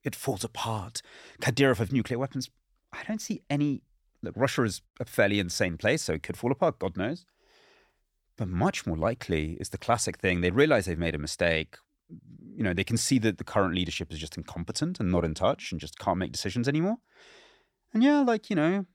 it falls apart. kadyrov of nuclear weapons. i don't see any. Look, russia is a fairly insane place, so it could fall apart, god knows. but much more likely is the classic thing. they realize they've made a mistake. you know, they can see that the current leadership is just incompetent and not in touch and just can't make decisions anymore. and yeah, like, you know.